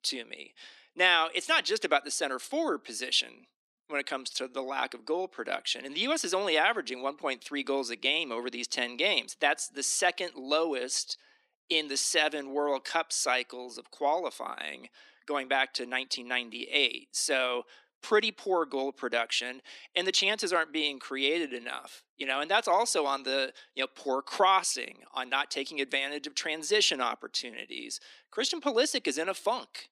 to me. Now, it's not just about the center forward position. When it comes to the lack of goal production, and the U.S. is only averaging 1.3 goals a game over these 10 games, that's the second lowest in the seven World Cup cycles of qualifying, going back to 1998. So, pretty poor goal production, and the chances aren't being created enough, you know. And that's also on the you know poor crossing, on not taking advantage of transition opportunities. Christian Pulisic is in a funk